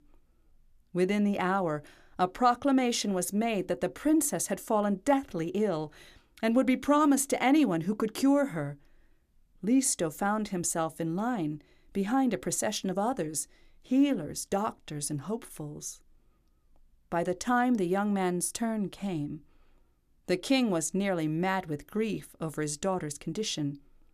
Within the hour, a proclamation was made that the princess had fallen deathly ill and would be promised to anyone who could cure her. Listo found himself in line behind a procession of others, healers, doctors, and hopefuls. By the time the young man's turn came, the king was nearly mad with grief over his daughter's condition.